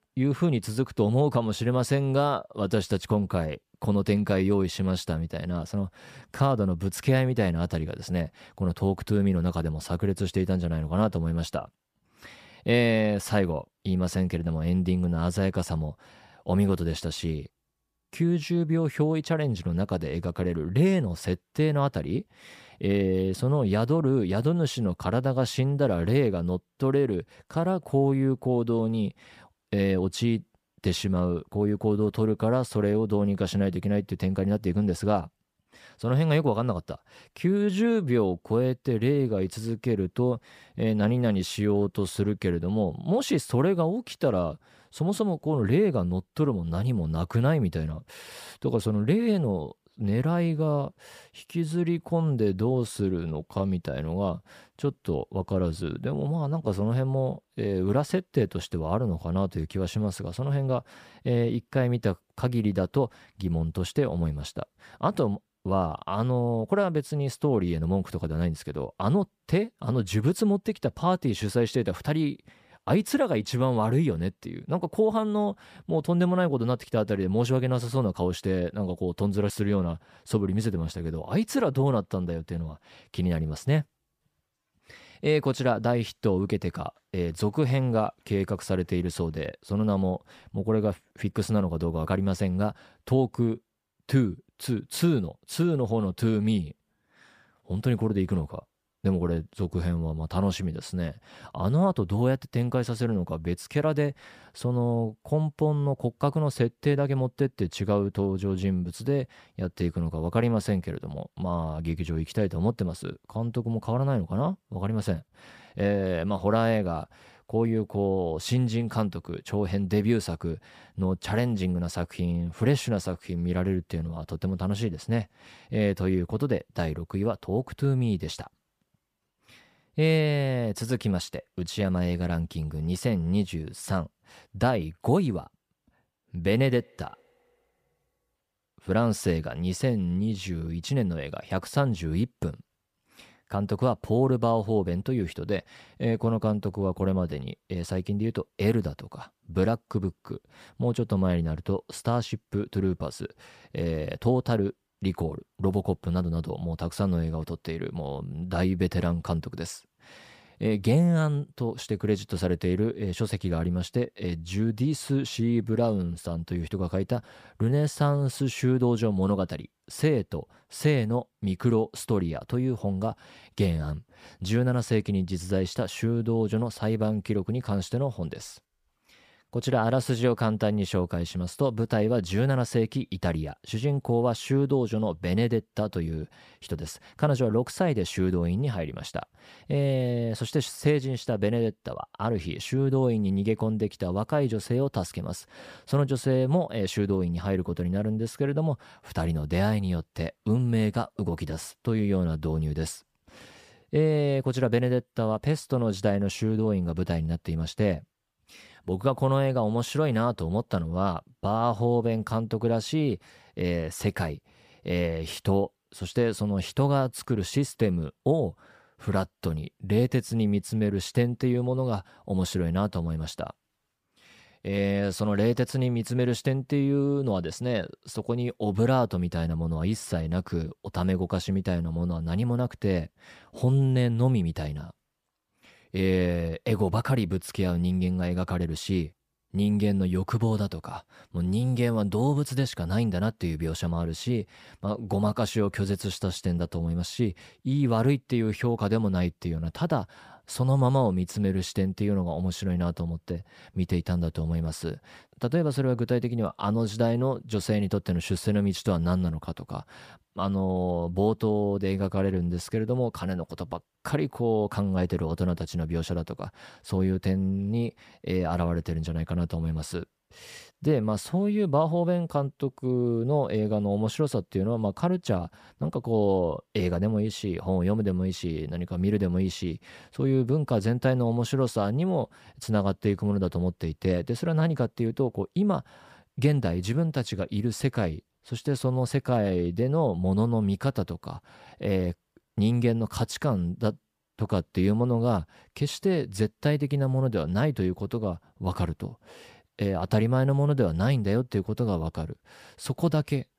いう風に続くと思うかもしれませんが私たち今回この展開用意しましたみたいなそのカードのぶつけ合いみたいなあたりがですねこのトークトゥーミーの中でも炸裂していたんじゃないのかなと思いました、えー、最後言いませんけれどもエンディングの鮮やかさもお見事でしたし90秒憑依チャレンジの中で描かれる例の設定のあたり、えー、その宿る宿主の体が死んだら例が乗っ取れるからこういう行動に、えー、陥ってしまうこういう行動を取るからそれをどうにかしないといけないという展開になっていくんですがその辺がよくわかんなかった90秒を超えて例が居続けると、えー、何々しようとするけれどももしそれが起きたらそもそもこの例が乗っとるも何もなくないみたいな。とかその例の狙いが引きずり込んでどうするのかみたいのがちょっとわからず。でもまあなんかその辺も、えー、裏設定としてはあるのかなという気はしますが、その辺が、えー、一回見た限りだと疑問として思いました。あとはあの、これは別にストーリーへの文句とかではないんですけど、あの手あの呪物持ってきたパーティー主催していた二人、あいつらが一番悪いよねっていう。なんか後半のもうとんでもないことになってきたあたりで申し訳なさそうな顔して、なんかこうトンズラするような素振り見せてましたけど、あいつらどうなったんだよっていうのは気になりますね。えー、こちら大ヒットを受けてか、えー、続編が計画されているそうで、その名も、もうこれがフィックスなのかどうかわかりませんが、トークトゥトゥトゥの、ツーの方のトゥーミー。本当にこれでいくのか。でもこれ、続編はまあ楽しみですね。あの後どうやって展開させるのか別キャラで、その根本の骨格の設定だけ持ってって違う登場人物でやっていくのかわかりませんけれども、まあ劇場行きたいと思ってます。監督も変わらないのかなわかりません。えー、まあホラー映画、こういうこう、新人監督、長編デビュー作のチャレンジングな作品、フレッシュな作品見られるっていうのはとても楽しいですね。えー、ということで、第6位はトークトゥーミーでした。えー、続きまして、内山映画ランキング2023。第5位は、ベネデッタ。フランス映画2021年の映画131分。監督はポール・バオ・ホーベンという人で、えー、この監督はこれまでに、えー、最近で言うとエルダとか、ブラックブック、もうちょっと前になると、スターシップ・トゥルーパス、えー、トータル・リコール、ロボコップなどなど、もうたくさんの映画を撮っている、もう大ベテラン監督です。原案としてクレジットされている書籍がありまして、ジュディス・シー・ブラウンさんという人が書いたルネサンス修道所物語、生と生のミクロストリアという本が原案。17世紀に実在した修道所の裁判記録に関しての本です。こちら、あらすじを簡単に紹介しますと、舞台は17世紀イタリア。主人公は修道女のベネデッタという人です。彼女は6歳で修道院に入りました。えー、そして成人したベネデッタは、ある日修道院に逃げ込んできた若い女性を助けます。その女性も、えー、修道院に入ることになるんですけれども、二人の出会いによって運命が動き出すというような導入です。えー、こちらベネデッタはペストの時代の修道院が舞台になっていまして、僕がこの映画面白いなと思ったのは、バーホーベン監督らしい、えー、世界、えー、人、そしてその人が作るシステムをフラットに、冷徹に見つめる視点っていうものが面白いなと思いました。えー、その冷徹に見つめる視点っていうのはですね、そこにオブラートみたいなものは一切なく、おためごかしみたいなものは何もなくて、本音のみみたいな、えー、エゴばかりぶつけ合う人間が描かれるし、人間の欲望だとか、もう人間は動物でしかないんだなっていう描写もあるし、まあ、ごまかしを拒絶した視点だと思いますし、いい悪いっていう評価でもないっていうような、ただ、そのままを見つめる視点っていうのが面白いなと思って見ていたんだと思います。例えばそれは具体的にはあの時代の女性にとっての出世の道とは何なのかとか、あの冒頭で描かれるんですけれども、金のことばっかりこう考えてる大人たちの描写だとか、そういう点に、えー、現れてるんじゃないかなと思います。でまあそういうバーホーベン監督の映画の面白さっていうのは、まあ、カルチャーなんかこう映画でもいいし本を読むでもいいし何か見るでもいいしそういう文化全体の面白さにもつながっていくものだと思っていてでそれは何かっていうとこう今現代自分たちがいる世界そしてその世界でのものの見方とか、えー、人間の価値観だとかっていうものが決して絶対的なものではないということがわかると。当たり前のものではないいんだよっていうことがわかるそこだけ